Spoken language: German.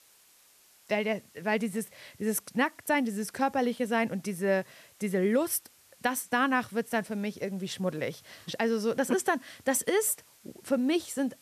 weil der weil dieses dieses sein dieses körperliche sein und diese, diese lust das, danach wird es dann für mich irgendwie schmuddelig. Also so, das ist dann, das ist für mich sind,